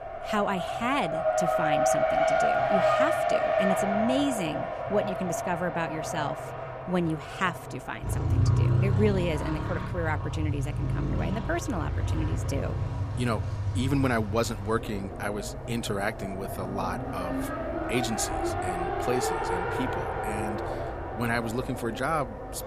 How I had to find something to do. You have to. And it's amazing what you can discover about yourself when you have to find something to do it really is and the court of career opportunities that can come your way and the personal opportunities too you know even when i wasn't working i was interacting with a lot of agencies and places and people and when i was looking for a job